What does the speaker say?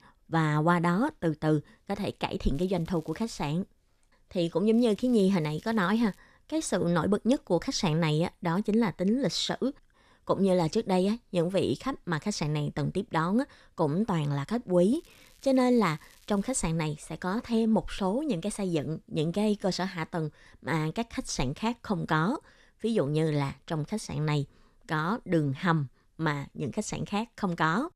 và qua đó từ từ có thể cải thiện cái doanh thu của khách sạn thì cũng giống như khi nhi hồi nãy có nói ha cái sự nổi bật nhất của khách sạn này á đó chính là tính lịch sử cũng như là trước đây những vị khách mà khách sạn này từng tiếp đón cũng toàn là khách quý cho nên là trong khách sạn này sẽ có thêm một số những cái xây dựng những cái cơ sở hạ tầng mà các khách sạn khác không có ví dụ như là trong khách sạn này có đường hầm mà những khách sạn khác không có